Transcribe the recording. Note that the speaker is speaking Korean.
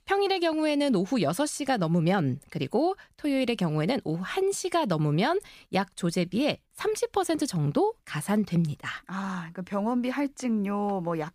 평일의 경우에는 오후 6시가 넘으면 그리고 토요일의 경우에는 오후 1시가 넘으면 약조제비에30% 정도 가산됩니다. 아, 병원비 할증료 뭐